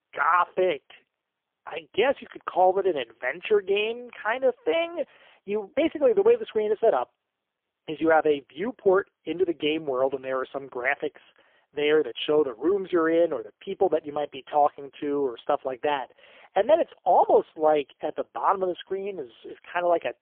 gothic I guess you could call it an adventure game kind of thing. You basically the way the screen is set up is you have a viewport into the game world and there are some graphics there that show the rooms you're in or the people that you might be talking to or stuff like that. And then it's almost like at the bottom of the screen is is kind of like a